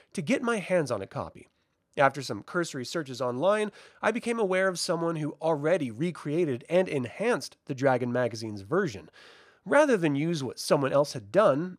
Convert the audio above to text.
to get my hands on a copy. After some cursory searches online, I became aware of someone who already recreated and enhanced the Dragon Magazine's version. Rather than use what someone else had done,